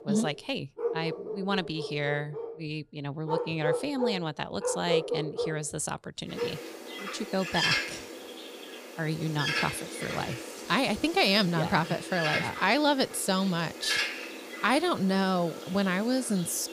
was mm-hmm. like, Hey, I, we want to be here. We, you know, we're looking at our family and what that looks like. And here is this opportunity. Would you go back? Or are you nonprofit for life? I, I think I am nonprofit yeah. for life. Yeah. I love it so much. I don't know when I was in